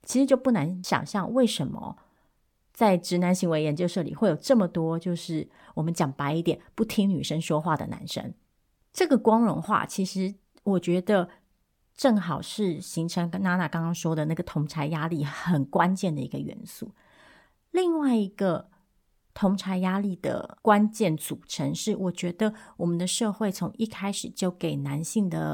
其实就不难想象为什么。在直男行为研究社里，会有这么多就是我们讲白一点不听女生说话的男生，这个光荣化，其实我觉得正好是形成跟娜娜刚刚说的那个同才压力很关键的一个元素。另外一个同才压力的关键组成是，我觉得我们的社会从一开始就给男性的